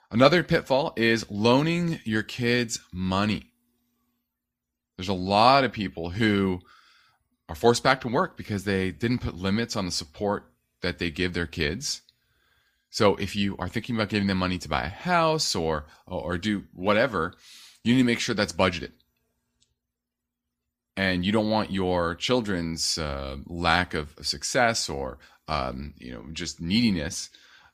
another pitfall is loaning your kids money there's a lot of people who are forced back to work because they didn't put limits on the support that they give their kids so if you are thinking about giving them money to buy a house or, or do whatever, you need to make sure that's budgeted. And you don't want your children's uh, lack of success or um, you know just neediness